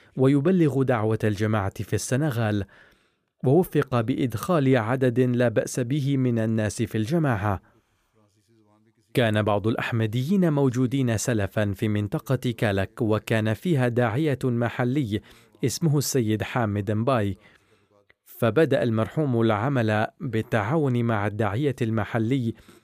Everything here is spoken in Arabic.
ويبلغ دعوه الجماعه في السنغال ووفق بادخال عدد لا باس به من الناس في الجماعه كان بعض الاحمديين موجودين سلفا في منطقه كالك وكان فيها داعيه محلي اسمه السيد حامد باي فبدا المرحوم العمل بالتعاون مع الداعيه المحلي